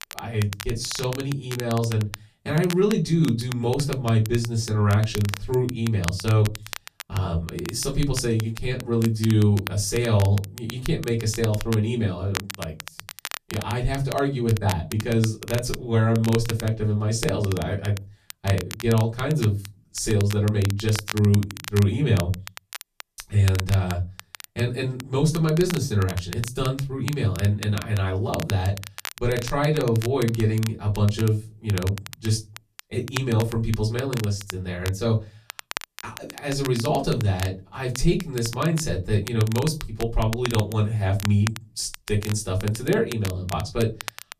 I get so many emails, and and I really do do most of my business interaction through email. So, um, some people say you can't really do a sale, you can't make a sale through an email. I'm like, yeah, I'd have to argue with that because that's where I'm most effective in my sales. Is I I, I get all kinds of Sales that are made just through through email and uh and and most of my business interaction it's done through email and and and I love that, but I try to avoid getting a bunch of you know just email from people's mailing lists in there and so as a result of that, I've taken this mindset that you know most people probably don't want to have me sticking stuff into their email inbox, but